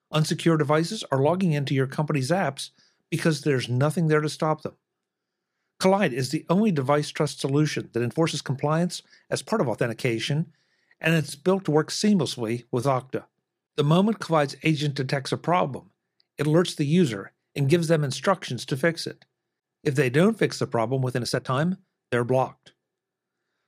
Unsecure devices are logging into your company's apps because there's nothing there to stop them. Collide is the only device trust solution that enforces compliance as part of authentication, and it's built to work seamlessly with Okta. The moment Collide's agent detects a problem, it alerts the user and gives them instructions to fix it. If they don't fix the problem within a set time, they're blocked.